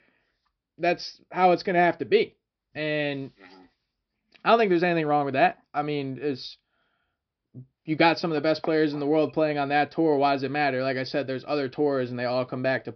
that's how it's gonna have to be. And I don't think there's anything wrong with that. I mean, it's you got some of the best players in the world playing on that tour. Why does it matter? Like I said, there's other tours and they all come back to